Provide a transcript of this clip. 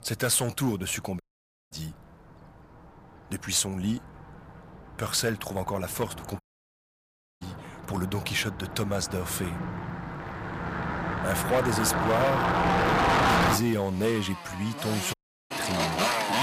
C'est à son tour de succomber maladie. Depuis son lit, Purcell trouve encore la force de composer folie pour le Don Quichotte de Thomas Durfé. Un froid désespoir, déguisé en neige et pluie, tombe sur poitrine,